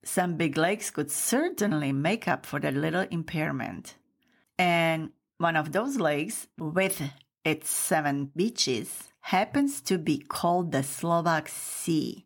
some big lakes could certainly make up for the little impairment. And one of those lakes with its seven beaches happens to be called the Slovak Sea.